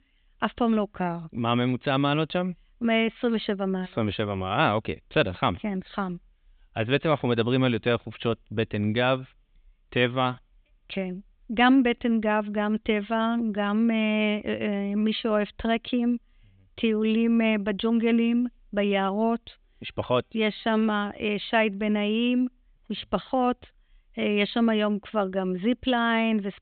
אף פעם לא קר. מה הממוצע המעלות שם? מ-27 מעל. 27 מעל, אה, אוקיי, בסדר, חם. כן, חם. אז בעצם אנחנו מדברים על יותר חופשות בטן-גב, טבע. כן. גם בטן גב, גם טבע, גם uh, uh, uh, מי שאוהב טרקים, טיולים uh, בג'ונגלים, ביערות. משפחות. יש שם uh, שיט ביניים, משפחות, uh, יש שם היום כבר גם זיפליין